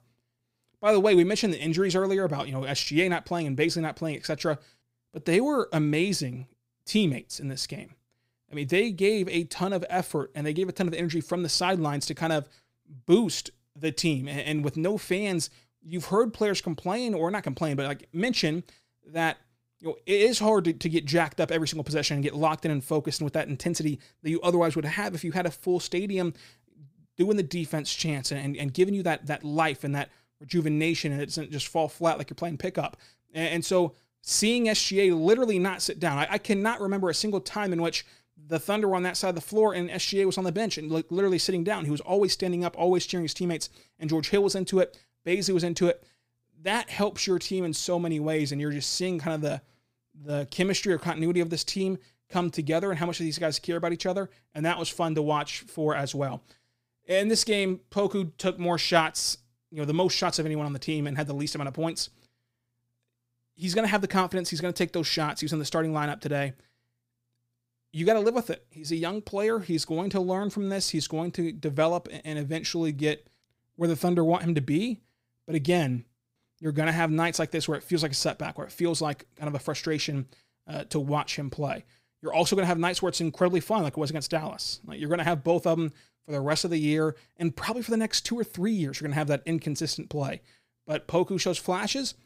By the way, we mentioned the injuries earlier about, you know, SGA not playing and basically not playing, etc. But they were amazing teammates in this game. I mean, they gave a ton of effort and they gave a ton of energy from the sidelines to kind of boost the team, and with no fans, you've heard players complain—or not complain, but like mention—that you know it is hard to get jacked up every single possession and get locked in and focused, and with that intensity that you otherwise would have if you had a full stadium doing the defense chance and and giving you that that life and that rejuvenation, and it doesn't just fall flat like you're playing pickup. And so, seeing SGA literally not sit down—I cannot remember a single time in which. The thunder on that side of the floor, and SGA was on the bench and literally sitting down. He was always standing up, always cheering his teammates. And George Hill was into it. Bazzy was into it. That helps your team in so many ways. And you're just seeing kind of the the chemistry or continuity of this team come together, and how much of these guys care about each other. And that was fun to watch for as well. In this game, Poku took more shots, you know, the most shots of anyone on the team, and had the least amount of points. He's going to have the confidence. He's going to take those shots. He was in the starting lineup today. You got to live with it. He's a young player. He's going to learn from this. He's going to develop and eventually get where the Thunder want him to be. But again, you're going to have nights like this where it feels like a setback, where it feels like kind of a frustration uh, to watch him play. You're also going to have nights where it's incredibly fun, like it was against Dallas. Like you're going to have both of them for the rest of the year and probably for the next two or three years. You're going to have that inconsistent play. But Poku shows flashes